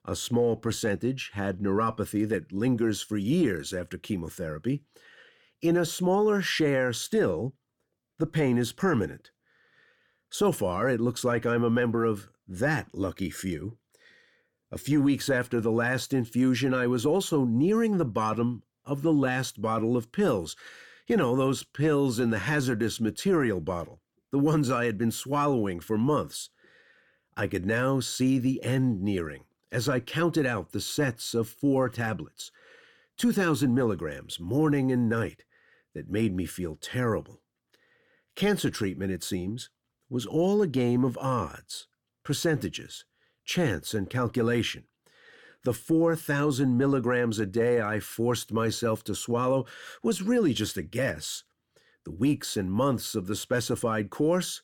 A small percentage had neuropathy that lingers for years after chemotherapy. In a smaller share, still, the pain is permanent. So far, it looks like I'm a member of that lucky few. A few weeks after the last infusion, I was also nearing the bottom of the last bottle of pills. You know, those pills in the hazardous material bottle, the ones I had been swallowing for months. I could now see the end nearing as I counted out the sets of four tablets, 2,000 milligrams, morning and night, that made me feel terrible. Cancer treatment, it seems, was all a game of odds, percentages, chance, and calculation. The 4,000 milligrams a day I forced myself to swallow was really just a guess. The weeks and months of the specified course